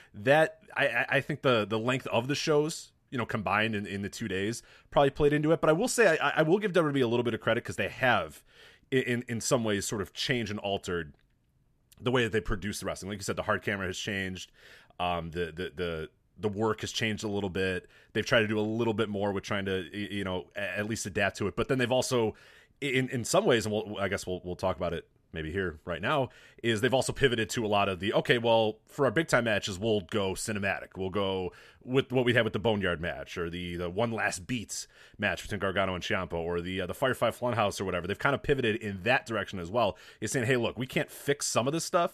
that I I, I think the the length of the shows. You know, combined in, in the two days, probably played into it. But I will say, I, I will give WWE a little bit of credit because they have, in in some ways, sort of changed and altered the way that they produce the wrestling. Like you said, the hard camera has changed, um, the the the the work has changed a little bit. They've tried to do a little bit more with trying to you know at least adapt to it. But then they've also, in in some ways, and we'll, I guess we'll we'll talk about it maybe here right now is they've also pivoted to a lot of the okay well for our big time matches we'll go cinematic we'll go with what we had with the boneyard match or the, the one last beats match between gargano and ciampa or the uh, the firefly flunhouse or whatever they've kind of pivoted in that direction as well is saying hey look we can't fix some of this stuff